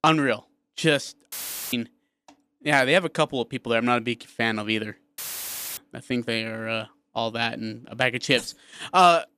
Unreal. Just mean Yeah, they have a couple of people there. I'm not a big fan of either. uh, I think they are uh, all that and a bag of chips. Uh, but,